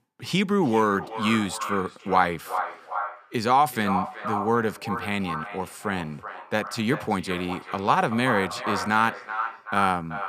Hebrew word used for wife is often the word of companion or friend. That to your point, JD, a lot of marriage is not. Um,